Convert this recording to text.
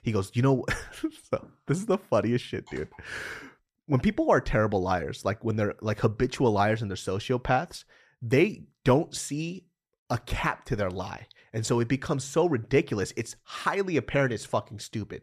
he goes, you know, so this is the funniest shit, dude. When people are terrible liars, like when they're like habitual liars and they're sociopaths, they don't see a cap to their lie. And so it becomes so ridiculous it's highly apparent it's fucking stupid,